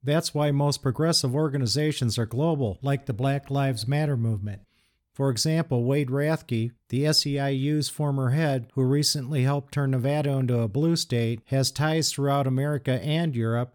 That's why most progressive organizations are global, like the Black Lives Matter movement. For example, Wade Rathke, the SEIU's former head who recently helped turn Nevada into a blue state, has ties throughout America and Europe